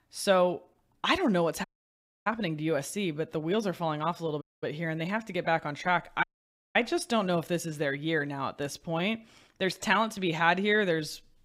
So. I don't know what's happening to USC, but the wheels are falling off a little bit here and they have to get back on track. I just don't know if this is their year now at this point. There's talent to be had here. There's